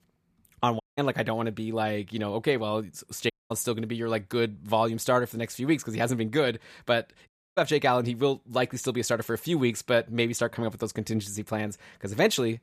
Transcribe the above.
on hand, like, I don't want to be like, you know, okay, well, Jake Allen's still going to be your like good volume starter for the next few weeks because he hasn't been good. But have Jake Allen, he will likely still be a starter for a few weeks, but maybe start coming up with those contingency plans because eventually,